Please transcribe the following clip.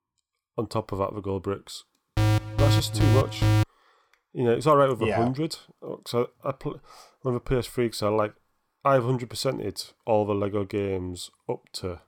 on top of that, the gold bricks. That's just hmm. too much. You know, it's all right with hundred. Yeah. So I, I pl- with the PS3s are like, I've hundred percented all the Lego games up to,